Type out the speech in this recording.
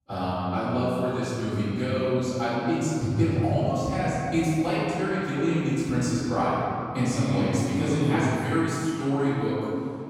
Um, I love where this movie goes. I it's it almost has it's like Terry Gilliam meets Princess Bride in some mm. ways because mm. it has a very storybook